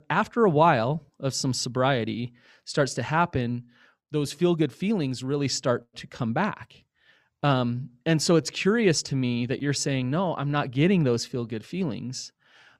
after a while of some sobriety, starts to happen, those feel good feelings really start to come back. Um, and so it's curious to me that you're saying, "No, I'm not getting those feel good feelings,"